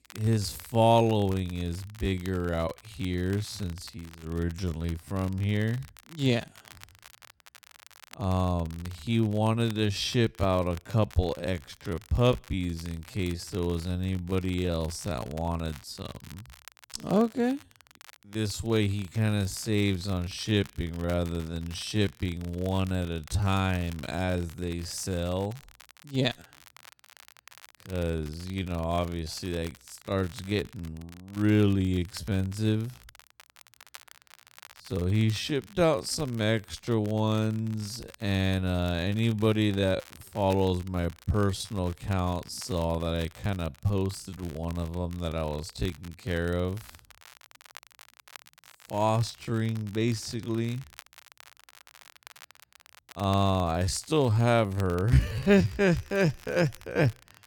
his following is bigger out here since he's originally from here yeah um he wanted to ship out a couple extra puppies in case there was anybody else that wanted some okay this way he kind of saves on shipping rather than shipping one at a time as they sell yeah because you know obviously that like, starts getting really expensive so he shipped out some extra ones and uh, anybody that follows my personal account saw that i kind of posted one of them that i was taking care of fostering basically uh i still have her